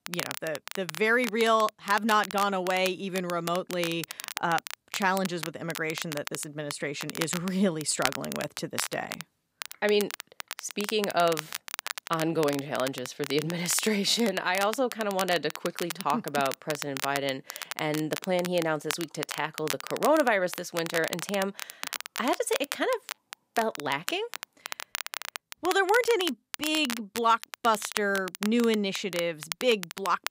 you know the the very real have not gone away even remotely uh, challenges with immigration that this administration is really struggling with to this day. I mean, speaking of ongoing challenges for the administration i also kind of wanted to quickly talk about president biden and the plan he announced this week to tackle the coronavirus this winter and tam i have to say it kind of felt lacking well there weren't any big block buster new initiatives big